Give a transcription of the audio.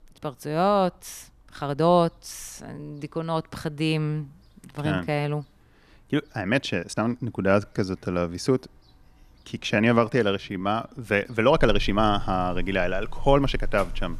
התפרצויות, חרדות, דיכאונות, פחדים, דברים yeah. כאלו. כאילו, האמת שסתם נקודה כזאת על הוויסות, כי כשאני עברתי על הרשימה, ו- ולא רק על הרשימה הרגילה, אלא על כל מה שכתבת שם,